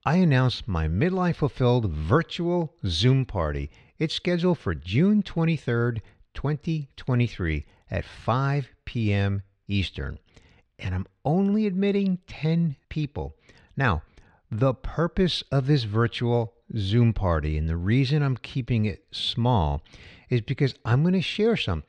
I announced my Midlife Fulfilled virtual Zoom party. It's scheduled for June 23rd, 2023, at 5 p.m. Eastern. And I'm only admitting 10 people. Now, the purpose of this virtual Zoom party. And the reason I'm keeping it small is because I'm going to share